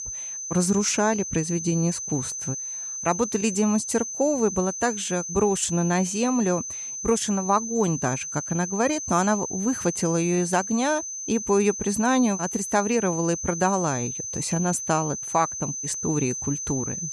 разрушали произведения искусства. Работа Лидии Мастерковой была также брошена на землю, брошена в огонь даже, как она говорит, но она выхватила ее из огня и, по ее признанию, отреставрировала и продала ее. То есть она стала фактом истории и культуры.